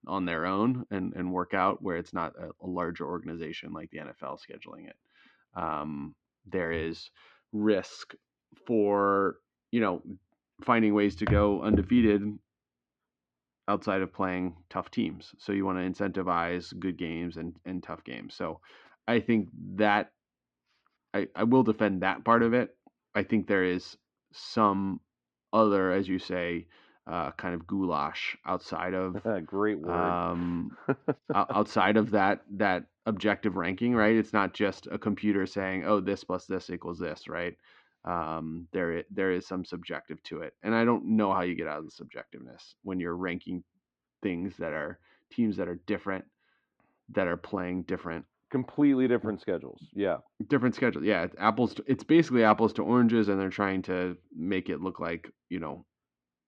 on their own and, and work out where it's not a, a larger organization like the NFL scheduling it. Um, there is risk for, you know, finding ways to go undefeated outside of playing tough teams. So you want to incentivize good games and, and tough games. So I think that I, I will defend that part of it. I think there is some other, as you say, uh, kind of goulash outside of great word. um, outside of that, that objective ranking, right? It's not just a computer saying, "Oh, this plus this equals this," right? Um, there, there is some subjective to it, and I don't know how you get out of the subjectiveness when you're ranking things that are teams that are different that are playing different. Completely different schedules. Yeah, different schedules. Yeah, apples. To, it's basically apples to oranges, and they're trying to make it look like you know,